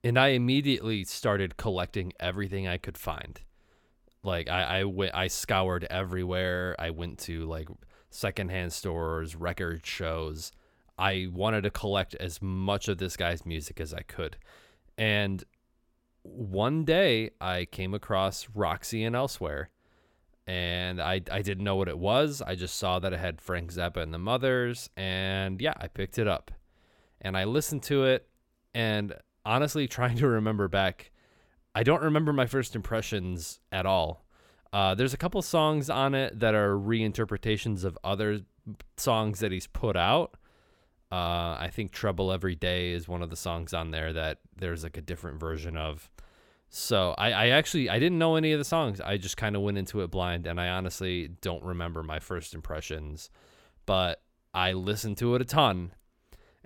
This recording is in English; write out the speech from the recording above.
And I immediately started collecting everything I could find. Like, I, I, w- I scoured everywhere, I went to like. Secondhand stores, record shows. I wanted to collect as much of this guy's music as I could. And one day I came across Roxy and Elsewhere, and I, I didn't know what it was. I just saw that it had Frank Zappa and the Mothers, and yeah, I picked it up and I listened to it. And honestly, trying to remember back, I don't remember my first impressions at all. Uh, there's a couple songs on it that are reinterpretations of other songs that he's put out. Uh, I think "Trouble Every Day" is one of the songs on there that there's like a different version of. So I, I actually I didn't know any of the songs. I just kind of went into it blind, and I honestly don't remember my first impressions. But I listened to it a ton,